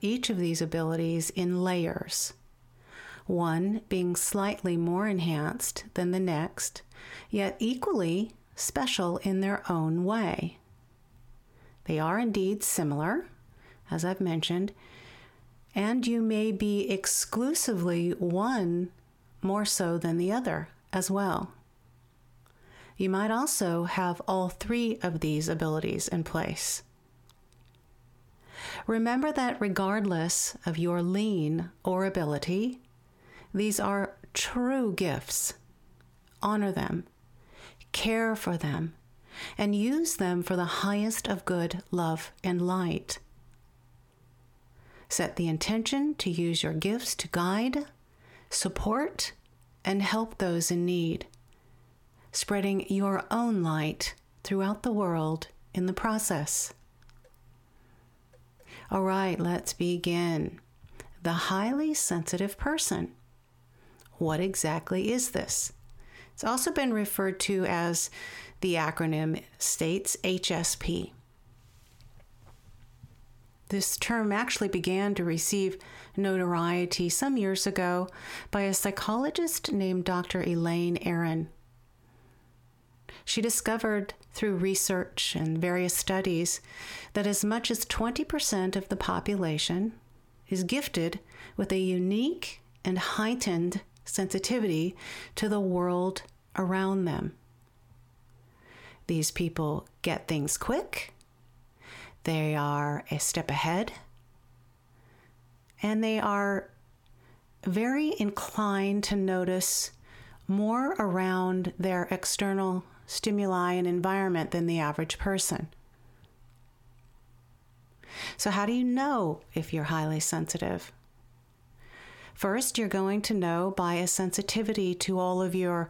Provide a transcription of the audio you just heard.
each of these abilities in layers. One being slightly more enhanced than the next, yet equally special in their own way. They are indeed similar, as I've mentioned, and you may be exclusively one more so than the other as well. You might also have all three of these abilities in place. Remember that regardless of your lean or ability, these are true gifts. Honor them, care for them, and use them for the highest of good, love, and light. Set the intention to use your gifts to guide, support, and help those in need, spreading your own light throughout the world in the process. All right, let's begin. The highly sensitive person. What exactly is this? It's also been referred to as the acronym states HSP. This term actually began to receive notoriety some years ago by a psychologist named Dr. Elaine Aaron. She discovered through research and various studies that as much as 20% of the population is gifted with a unique and heightened. Sensitivity to the world around them. These people get things quick, they are a step ahead, and they are very inclined to notice more around their external stimuli and environment than the average person. So, how do you know if you're highly sensitive? First, you're going to know by a sensitivity to all of your